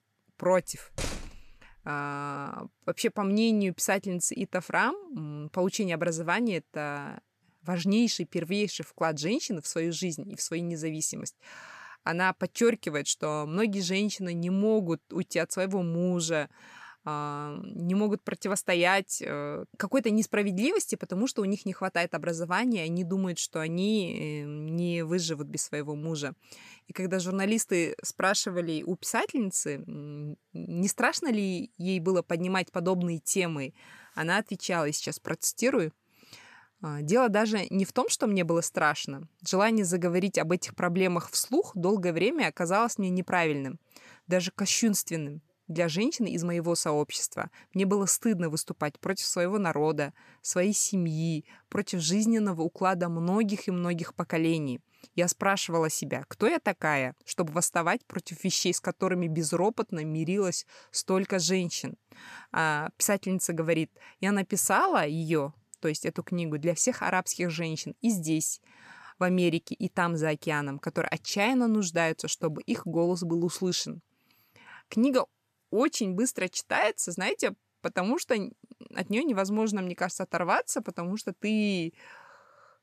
против Вообще, по мнению писательницы Итафрам, получение образования ⁇ это важнейший, первейший вклад женщины в свою жизнь и в свою независимость. Она подчеркивает, что многие женщины не могут уйти от своего мужа не могут противостоять какой-то несправедливости, потому что у них не хватает образования, они думают, что они не выживут без своего мужа. И когда журналисты спрашивали у писательницы, не страшно ли ей было поднимать подобные темы, она отвечала, и сейчас процитирую, «Дело даже не в том, что мне было страшно. Желание заговорить об этих проблемах вслух долгое время оказалось мне неправильным, даже кощунственным, для женщины из моего сообщества. Мне было стыдно выступать против своего народа, своей семьи, против жизненного уклада многих и многих поколений. Я спрашивала себя, кто я такая, чтобы восставать против вещей, с которыми безропотно мирилась столько женщин. А писательница говорит, я написала ее, то есть эту книгу, для всех арабских женщин и здесь, в Америке, и там, за океаном, которые отчаянно нуждаются, чтобы их голос был услышан. Книга очень быстро читается, знаете, потому что от нее невозможно, мне кажется, оторваться, потому что ты